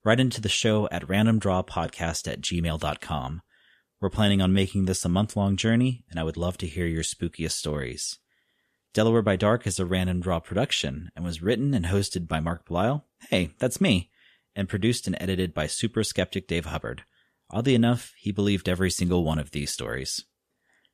Right into the show at randomdrawpodcast at gmail.com. We're planning on making this a month long journey and I would love to hear your spookiest stories. Delaware by Dark is a random draw production and was written and hosted by Mark Blyle. Hey, that's me. And produced and edited by super skeptic Dave Hubbard. Oddly enough, he believed every single one of these stories.